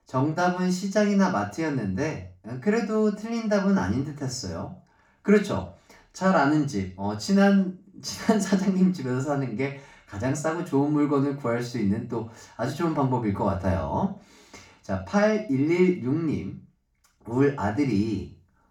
정답은 시장이나 마트였는데 그래도 틀린 답은 아닌 듯 했어요. 그렇죠. 잘 아는 집, 어, 친한 친한 사장님 집에서 사는 게 가장 싸고 좋은 물건을 구할 수 있는 또 아주 좋은 방법일 것 같아요. 자 8116님 울 아들이